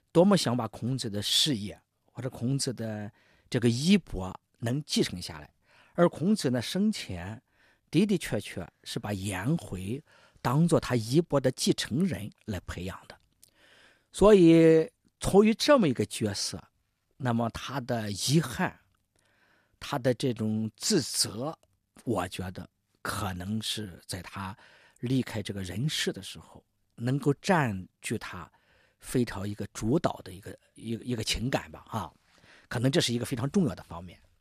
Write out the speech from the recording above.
多么想把孔子的事业或者孔子的这个衣钵能继承下来，而孔子呢生前。的的确确是把颜回当做他衣钵的继承人来培养的，所以出于这么一个角色，那么他的遗憾，他的这种自责，我觉得可能是在他离开这个人世的时候，能够占据他非常一个主导的一个一一个情感吧，啊，可能这是一个非常重要的方面